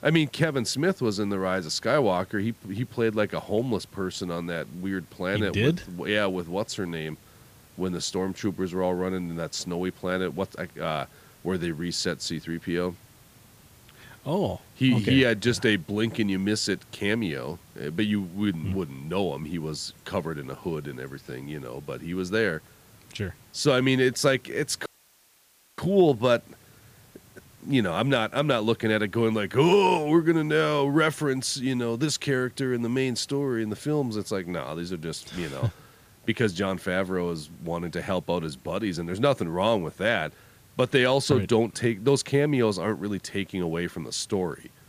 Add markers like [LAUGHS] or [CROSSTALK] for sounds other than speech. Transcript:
i mean kevin smith was in the rise of skywalker he he played like a homeless person on that weird planet he did? With, yeah with what's her name when the stormtroopers were all running in that snowy planet what uh where they reset c-3po oh he okay. he had just a blink and you miss it cameo but you wouldn't hmm. wouldn't know him he was covered in a hood and everything you know but he was there Sure. So I mean it's like it's cool, but you know, I'm not I'm not looking at it going like, oh, we're gonna now reference, you know, this character in the main story in the films. It's like, no, nah, these are just, you know, [LAUGHS] because John Favreau is wanting to help out his buddies, and there's nothing wrong with that. But they also right. don't take those cameos aren't really taking away from the story.